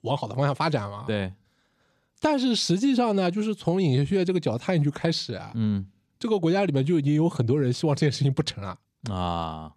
往好的方向发展嘛。对。但是实际上呢，就是从尹学学这个角踏进去开始啊，嗯，这个国家里面就已经有很多人希望这件事情不成了、嗯、啊